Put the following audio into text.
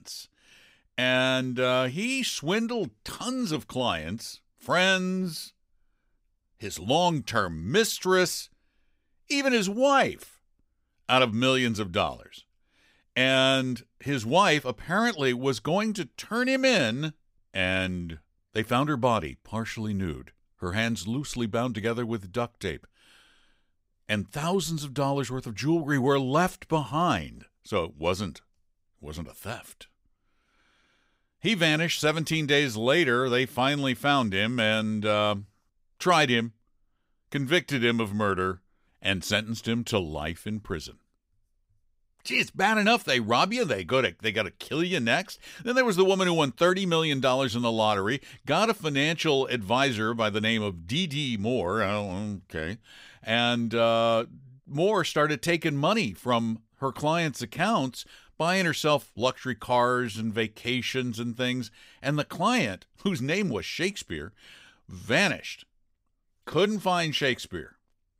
And uh, he swindled tons of clients, friends, his long term mistress, even his wife out of millions of dollars. And his wife apparently was going to turn him in. And they found her body partially nude, her hands loosely bound together with duct tape. And thousands of dollars worth of jewelry were left behind, so it wasn't, wasn't a theft. He vanished. Seventeen days later, they finally found him and uh, tried him, convicted him of murder, and sentenced him to life in prison. Gee, it's bad enough. They rob you. They got to to kill you next. Then there was the woman who won $30 million in the lottery, got a financial advisor by the name of D.D. Moore. Okay. And uh, Moore started taking money from her client's accounts, buying herself luxury cars and vacations and things. And the client, whose name was Shakespeare, vanished. Couldn't find Shakespeare.